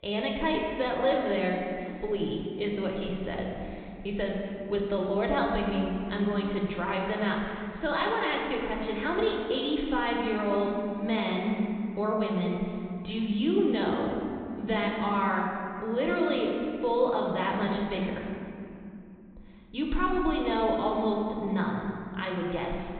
Anakites that live there flee, is what he says. He says, with the Lord helping me, I'm going to drive them out. So I want to ask you a question. How many 85 year old men or women do you know that are literally full of that much vigor? You probably know almost none, I would guess.